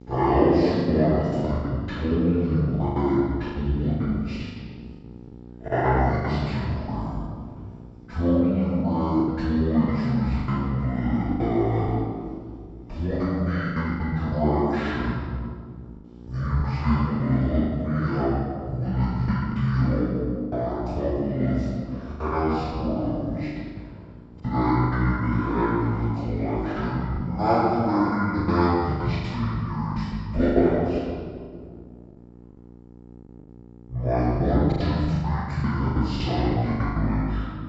I also want to thank Totally Rad Toys on Instagram. Totally Rad Toys was able to uh, point me in the direction. He was able to hook me up with a good deal on a couple of Hasbro's. That I needed to add to the collection. Not that I didn't have these figures, but my 123 kid had sun damage.